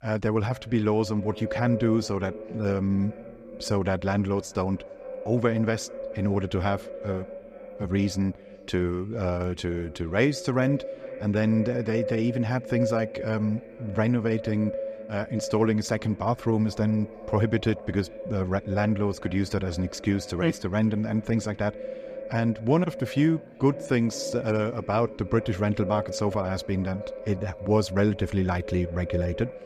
uh, there will have to be laws on what you can do, so that um, so that landlords don't overinvest in order to have uh, a reason to uh, to to raise the rent. And then they they even had things like um, renovating, uh, installing a second bathroom is then prohibited because the landlords could use that as an excuse to raise right. the rent and, and things like that. And one of the few good things uh, about the British rental market so far has been that it was relatively lightly regulated.